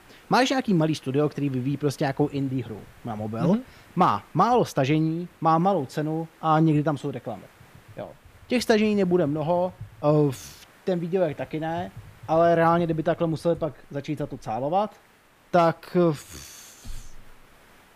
Máš nějaký malý studio, který vyvíjí prostě nějakou indie hru na mobil, no. má málo stažení, má malou cenu a někdy tam jsou reklamy. Jo. Těch stažení nebude mnoho, v video jak taky ne, ale reálně kdyby takhle museli pak začít za to cálovat, tak